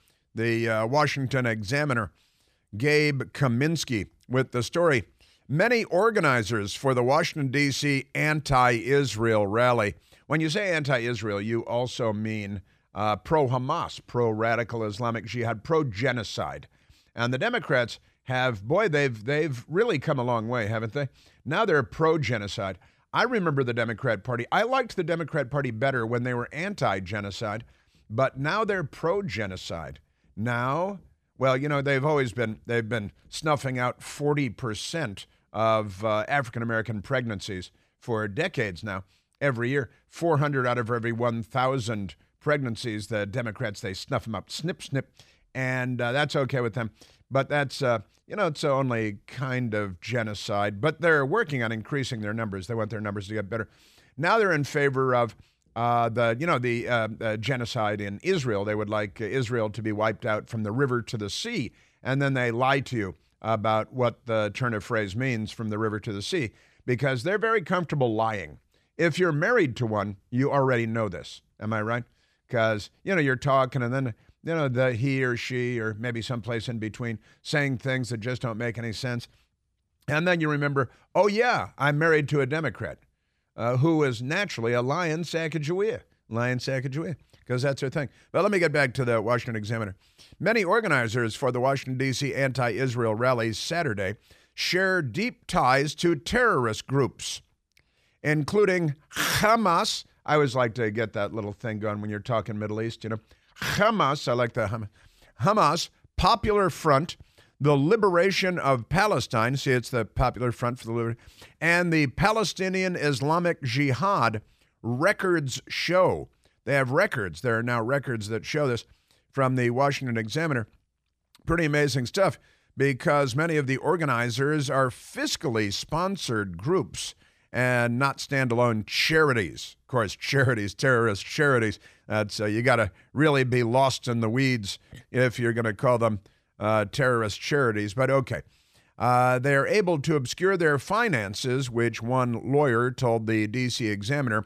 The uh, Washington Examiner, Gabe Kaminsky, with the story Many organizers for the Washington, D.C. anti Israel rally. When you say anti Israel, you also mean uh, pro Hamas, pro radical Islamic jihad, pro genocide. And the Democrats have, boy, they've, they've really come a long way, haven't they? Now they're pro genocide. I remember the Democrat Party. I liked the Democrat Party better when they were anti genocide, but now they're pro genocide now well you know they've always been they've been snuffing out 40% of uh, african american pregnancies for decades now every year 400 out of every 1000 pregnancies the democrats they snuff them up snip snip and uh, that's okay with them but that's uh, you know it's only kind of genocide but they're working on increasing their numbers they want their numbers to get better now they're in favor of uh, the, you know, the uh, uh, genocide in Israel, they would like uh, Israel to be wiped out from the river to the sea, and then they lie to you about what the turn of phrase means, from the river to the sea, because they're very comfortable lying. If you're married to one, you already know this. Am I right? Because, you know, you're talking and then, you know, the he or she or maybe someplace in between saying things that just don't make any sense. And then you remember, oh yeah, I'm married to a Democrat. Uh, who is naturally a lion sacagawea, lion sacagawea, because that's her thing. But well, let me get back to the Washington Examiner. Many organizers for the Washington D.C. anti-Israel rallies Saturday share deep ties to terrorist groups, including Hamas. I always like to get that little thing going when you're talking Middle East. You know, Hamas. I like the Hamas, Hamas Popular Front. The liberation of Palestine. See, it's the Popular Front for the Liberation and the Palestinian Islamic Jihad. Records show they have records. There are now records that show this from the Washington Examiner. Pretty amazing stuff because many of the organizers are fiscally sponsored groups and not standalone charities. Of course, charities, terrorist charities. That's uh, so you got to really be lost in the weeds if you're going to call them. Uh, terrorist charities, but okay. Uh, they're able to obscure their finances, which one lawyer told the D.C. Examiner